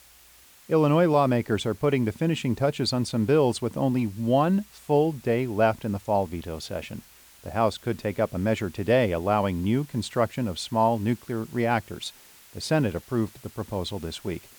Illinois lawmakers are putting the finishing touches on some bills with only one full day left in the fall veto session. The House could take up a measure today allowing new construction of small nuclear reactors. The Senate approved the proposal this week.